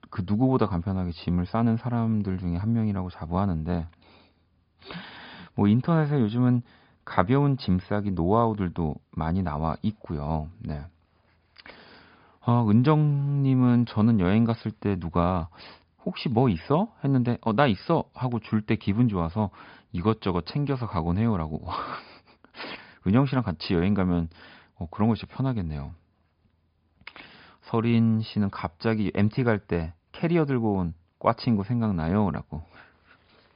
그 누구보다 간편하게 짐을 싸는 사람들 중에 한 명이라고 자부하는데 뭐 인터넷에 요즘은 가벼운 짐 싸기 노하우들도 많이 나와 있고요. 네, 어, 은정님은 저는 여행 갔을 때 누가 혹시 뭐 있어? 했는데, 어, 나 있어! 하고 줄때 기분 좋아서 이것저것 챙겨서 가곤 해요. 라고. 은영 씨랑 같이 여행 가면 어, 그런 것이 편하겠네요. 서린 씨는 갑자기 MT 갈때 캐리어 들고 온 꽈친 구 생각나요. 라고.